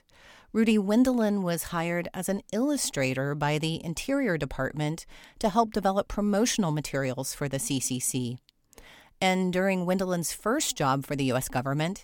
Rudy Wendelin was hired as an illustrator by the Interior Department to help develop promotional materials for the CCC. And during Wendelin's first job for the US government,